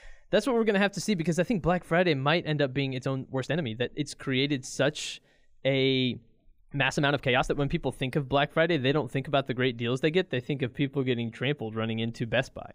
that's what we're going to have to see because I think Black Friday might end up being its own worst enemy. That it's created such a mass amount of chaos that when people think of Black Friday, they don't think about the great deals they get. They think of people getting trampled running into Best